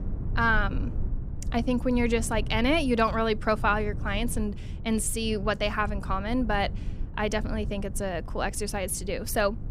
um, i think when you're just like in it you don't really profile your clients and and see what they have in common but i definitely think it's a cool exercise to do so